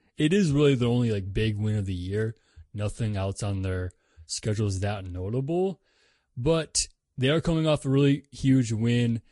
it is really the only like big win of the year. Nothing else on their schedule is that notable, but they are coming off a really huge win,